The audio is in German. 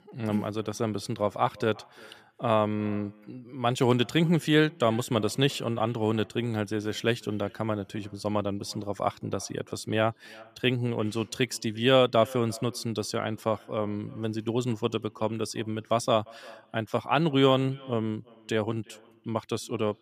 also dass er ein bisschen darauf achtet. Manche Hunde trinken viel, da muss man das nicht. Und andere Hunde trinken halt sehr, sehr schlecht. Und da kann man natürlich im Sommer dann ein bisschen darauf achten, dass sie etwas mehr trinken. Und so Tricks, die wir dafür uns nutzen, dass sie einfach, wenn sie Dosenfutter bekommen, das eben mit Wasser einfach anrühren. Der Hund macht das oder